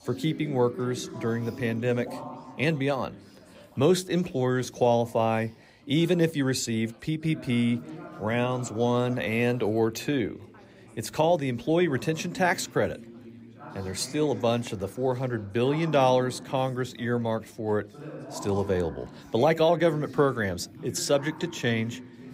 for keeping workers during the pandemic and beyond most employers qualify even if you receive ppp rounds one and or two it's called the employee retention tax credit and there's still a bunch of the $400 billion congress earmarked for it still available but like all government programs it's subject to change